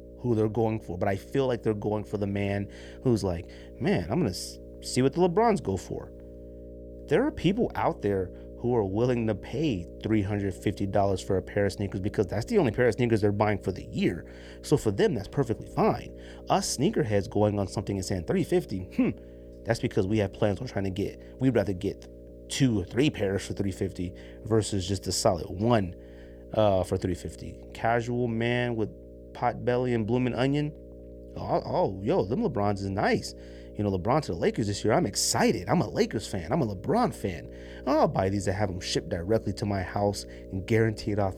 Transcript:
who they're going for but i feel like they're going for the man who's like man i'm going to see what the lebrons go for there are people out there who Are willing to pay $350 for a pair of sneakers because that's the only pair of sneakers they're buying for the year. So for them, that's perfectly fine. Us sneakerheads going on something and saying $350, hmm, that's because we have plans on trying to get, we'd rather get two or three pairs for 350 versus just a solid one uh for 350 Casual man with pot belly and blooming onion. Oh, yo, them LeBrons is nice. You know, LeBron to the Lakers this year. I'm excited. I'm a Lakers fan. I'm a LeBron fan. Oh, I'll buy these. I have them shipped directly to my house and guaranteed